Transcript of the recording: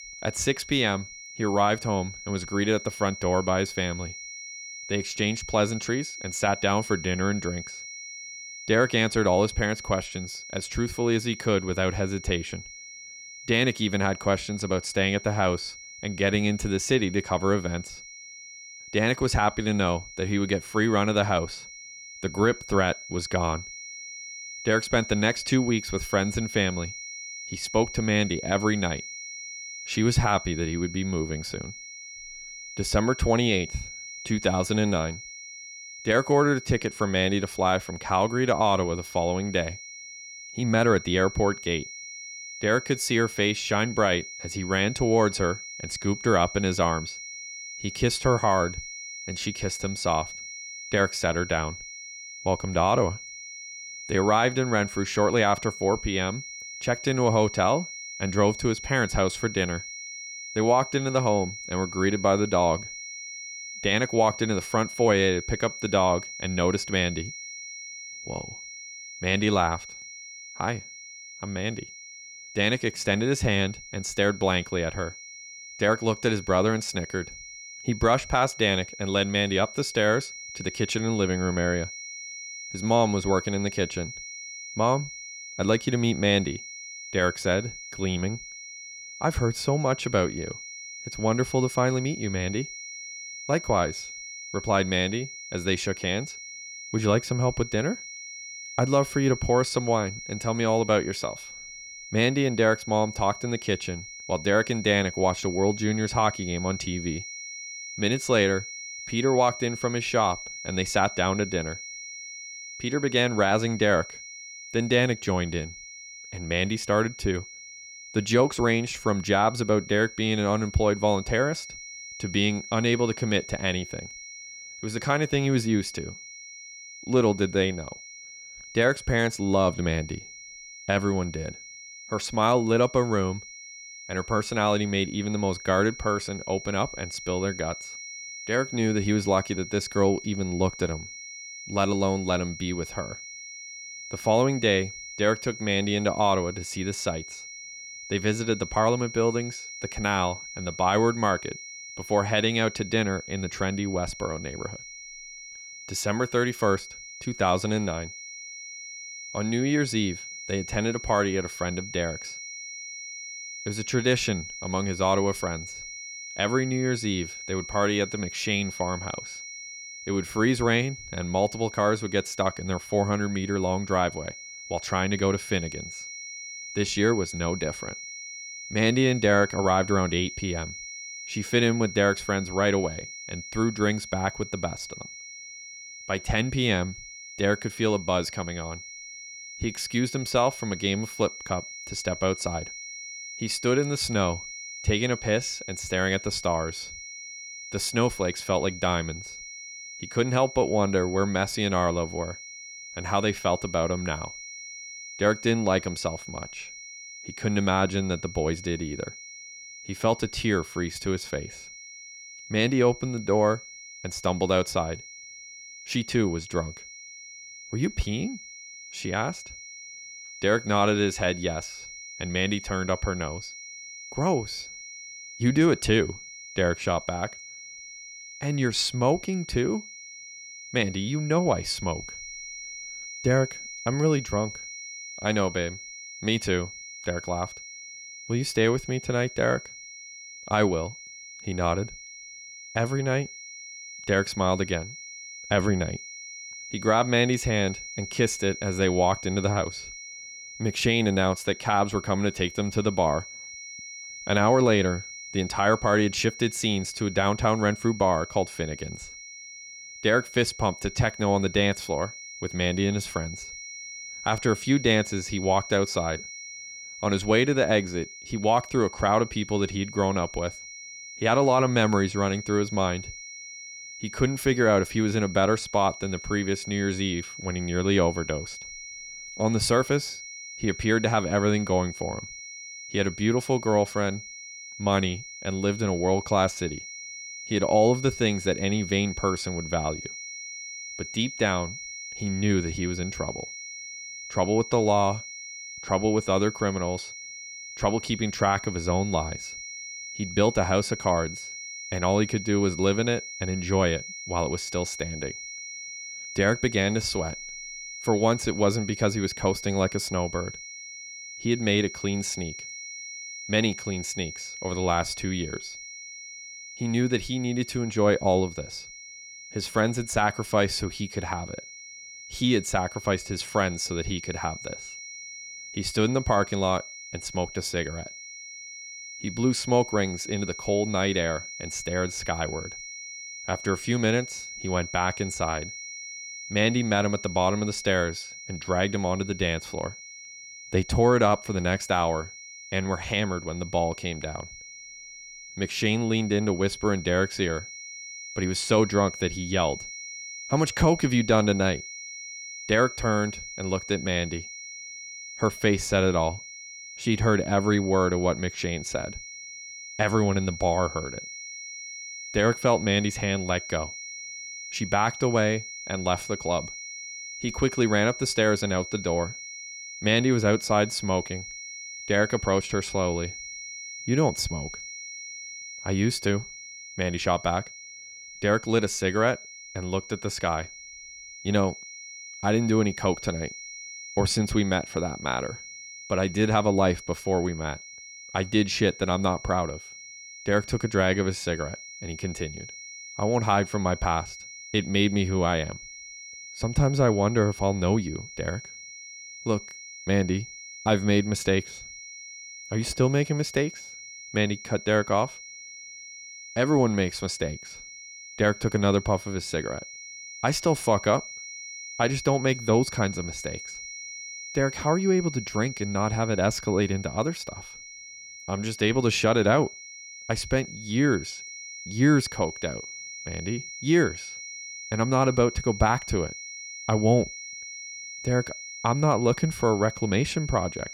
At 6 p.m., he arrived home and was greeted at the front door by his family. They exchanged pleasantries and sat down for dinner and drinks. Derek answered all his parents' questions as truthfully as he could without hesitation. Danik even had questions about staying at the house and getting into the city to cover events. Danik was happy to know that he would get free run of the house. The grip threat was gone. Derek spent the next two weeks with friends and family. He spoke to Mandy every night. She was happy that he would be moving soon. December 28th, 2009. Derek ordered a ticket for Mandy to fly from Calgary to Ottawa the following day. He met her at the airport gate. Derek could see her face shine bright as he ran towards her and scooped her up in his arms. He kissed her hard and she kissed him soft. Derek set her down. Welcome to Ottawa. They arrived in Renfrew shortly after 4 p.m., checked into a hotel, and drove to his parents' house for dinner. They walked into the home and were greeted by the dog. Danik walked into the front foyer to pick up the dog and noticed Mandy. Whoa. Mandy laughed. Hi, I'm Mandy. Danik extended his hand and stared blankly at her. Derek looked at his brother and snickered. He brushed past Danik and led Mandy up the stairs to the kitchen and living room area. His mom was working in the kitchen. Mom, I'd like you to meet Mandy, Derek said, gleaming. I've heard so much about you. It's wonderful to finally meet you, Mandy. Likewise, replied Mandy as they shook hands. Would you like some help with dinner? I'd love for you to pour us some wine and tell me all about yourself. Mandy and Derek's mom talked in the kitchen while Derek and Danik watched a World Juniors hockey game on TV. Minutes later, Peter walked in from his shop and they sat down to dinner. Peter began razzing Derek. Then Danik joined in, and Mandy started too. The jokes ranged from jabs about Derek being an unemployed volunteerist. To being unable to commit to anything, it was the kind of thing he was used to. Little did they know, Derek's parents loved Mandy. Everyone did. Her smile lit up a room, and her personality made even the most guarded person open up and spill their guts. Derek knew that he was lucky that this girl even looked at him, let alone let him be with her. The following day, Derek took Mandy into Ottawa to see the sights. They visited the Parliament Buildings, the canal, and the Byward Market before heading out to dinner in the trendy Westboro neighborhood. December 31st, 2009. On New Year's Eve, they attended a party at a friend of Derek's. It was a tradition among his Ottawa friends. Every New Year's Eve, they would party at the McShane farmhouse. It would freeze rain and multiple cars would get stuck in their 400-meter long driveway while trying to go to Finnegan's. This year was no different. Mandy and Derek arrived around 8 p.m. She fit in with Derek's friends right away and threw drinks back with the best of them. By 10 p.m., Derek could feel a buzz coming on. He excused himself from a game of flip cup to step outside. He stood in the snow, taking a piss and staring at the stars. The snowflakes felt like diamonds. He couldn't help but wonder where Messy and Arlo were, and how they felt about him now. Derek didn't like himself much. He couldn't imagine that the boys did either. He felt a tear freeze to his face. Mandy opened the door and stumbled outside. She too was drunk. Were you peeing? She asked. Derek nodded his head yes, and Mandy turned up her nose. Gross. You do it too, Derek shot back. And you're smoking too? Mandy, you know I smoke. Derek, I'm really drunk. I know, babe. Me too, Derek laughed. Will you stay with me tonight, Derek? I will, he nodded. Every night? Derek smiled again. Every night. He grabbed Mandy's hand and kissed it as they walked into the house. McShane announced that cabs were coming to take them to the bar. An hour later, the entire party had shifted scenes to a downtown Renfrew bar called Finnegan's. Derek fist pumped to techno on the dance floor with Mandy and his friends. After a few dances, he walked outside. On his way to the exit, he walked through a crowd of people that he had grown up with. He had a lot of memories running through his mind. He couldn't figure out if he was in a better spot than the previous New Year's Eve when he nearly overdosed. On the surface, he appeared to have everything going for him. He had a beautiful girlfriend, money, and lived in a world class city. He had all of the things that any vain person would value. But deep down, he knew that he was in trouble. Trouble with the law. Trouble with other criminals, trouble keeping track of his own lies. He'd built a house of cards, and all he could do was live in it and enjoy it while it was still standing. Derek began to sweat. For once, it wasn't because he was coasting like a snowbird. He had made a clean sneak, many clean sneaks over the last two years. He knew that he needed to enjoy all of this. His friends had sacrificed so he could have it. He had sacrificed his friends so that he could have this. He stood in the parking lot and smoked a cigarette. He blew smoke rings into the cold night air and stared skyward. After a few minutes, he went back inside. Mandy met him at the bottom of the stairs and dragged him onto the dance floor. They tore it up for the next hour and were hammered when the ball came down. McShane leaned in to whisper in Derek's ear, but he was so drunk that he yelled, How much coke have you done tonight? Derek turned and looked at Mandy. Her face said it all. She'd heard every word of what McShane said. Everyone in the bar heard it. Derek felt Mandy's hand let go. She backed away and left the club. He quickly ran up the stairs and out the door. Mandy was outside smoking. Derek approached her slowly. You don't smoke. I used to, Mandy shot back. Derek lit a cigarette and looked at the sky. You know, I didn't do any coke tonight. Or since we met for that matter. But I did have a life before we met. I did shit that I'm not proud of. Derek took a drag of his cigarette and he continued. I won't hide from my past. It made me who I am. Sometimes I wonder if I'll know you, Derek. Look, Mandy, I've made mistakes. Are you still making mistakes? Mandy cut Derek off. Everyone makes mistakes. Derek took another puff of his cigarette. I still fuck up. I just don't make those kinds of mistakes. Derek, how are you able to drink and not have it escalate into other stuff? I'm just able to shut it out. I spent years, years coked out, Mandy, years. And I'm not about to go back to it. I won't. Derek, I'm not looking for a reclamation